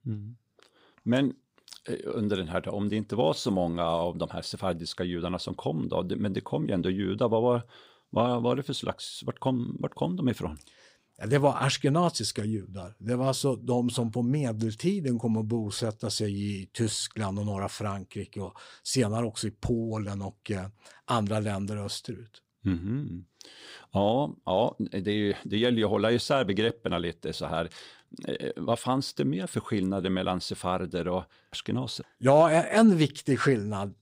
Men under den här tiden, om det inte var så många av de här safariska judarna som kom då, det, men det kom ju ändå judar, vad var, vad var det för slags, vart kom, vart kom de ifrån? Det var ashkenaziska judar. Det var alltså de som på medeltiden kom att bosätta sig i Tyskland och norra Frankrike och senare också i Polen och andra länder österut. Mm-hmm. Ja, ja det, det gäller ju att hålla isär begreppen lite så här. Vad fanns det mer för skillnader mellan sefarder och askenaser? Ja, en viktig skillnad